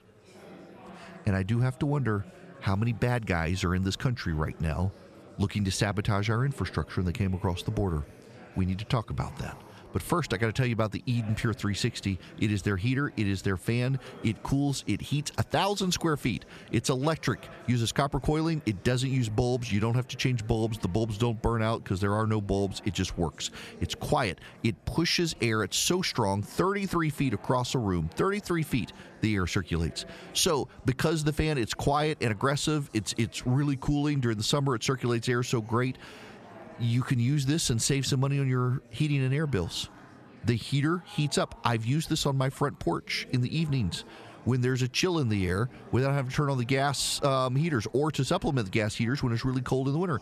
And I do have to wonder how many bad guys are in this country right now, looking to sabotage our infrastructure, and they came across the border. We need to talk about that, but first I got to tell you about the Eden Pure 360. It is their heater. It is their fan. It cools. It heats a thousand square feet. It's electric. Uses copper coiling. It doesn't use bulbs. You don't have to change bulbs. The bulbs don't burn out because there are no bulbs. It just works. It's quiet. It pushes air. It's so strong. Thirty-three feet across a room. Thirty-three feet. The air circulates. So because the fan, it's quiet and aggressive. It's it's really cooling during the summer. It circulates air so great. You can use this and save some money on your heating and air bills. The heater heats up. I've used this on my front porch in the evenings when there's a chill in the air without having to turn on the gas um, heaters or to supplement the gas heaters when it's really cold in the winter.